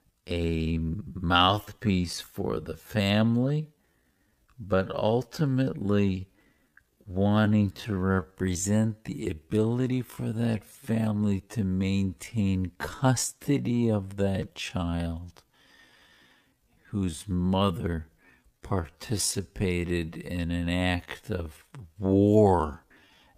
a mouthpiece for the family, but ultimately wanting to represent the ability for that family to maintain custody of that child whose mother participated in an act of war